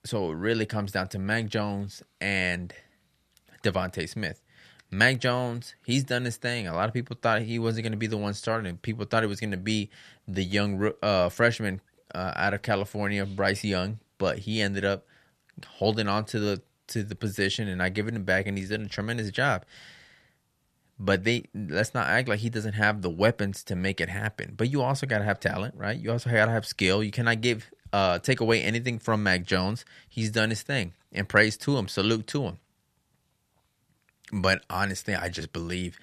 So it really comes down to Mac Jones and Devontae Smith. Mac Jones, he's done his thing. A lot of people thought he wasn't going to be the one starting. People thought it was going to be the young uh, freshman uh, out of California, Bryce Young, but he ended up holding on to the to the position and I give him back and he's done a tremendous job. But they let's not act like he doesn't have the weapons to make it happen. But you also gotta have talent, right? You also gotta have skill. You cannot give uh, take away anything from Mac Jones. He's done his thing, and praise to him, salute to him. But honestly, I just believe